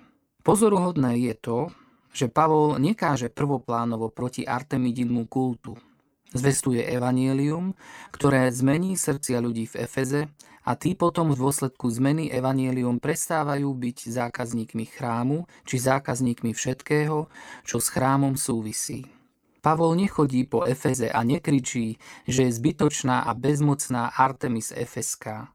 Pozoruhodné je to, že Pavol nekáže prvoplánovo proti Artemidinmu kultu. Zvestuje evanielium, ktoré zmení srdcia ľudí v Efeze a tí potom v dôsledku zmeny evanielium prestávajú byť zákazníkmi chrámu či zákazníkmi všetkého, čo s chrámom súvisí. Pavol nechodí po Efeze a nekričí, že je zbytočná a bezmocná Artemis Efeská.